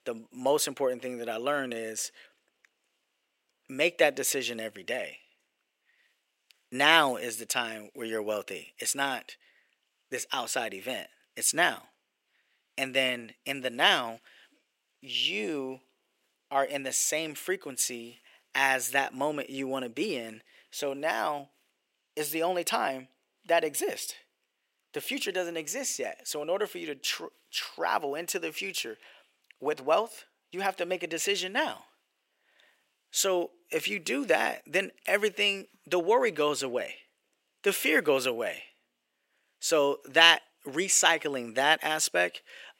the most important thing that I learned is. Make that decision every day. Now is the time where you're wealthy. It's not this outside event, it's now. And then in the now, you are in the same frequency as that moment you want to be in. So now is the only time that exists. The future doesn't exist yet. So, in order for you to tra- travel into the future with wealth, you have to make a decision now so if you do that then everything the worry goes away the fear goes away so that recycling that aspect